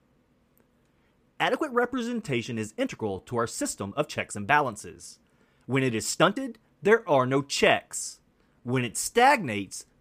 Adequate representation is integral to our system of checks and balances. When it is stunted, there are no checks. When it stagnates,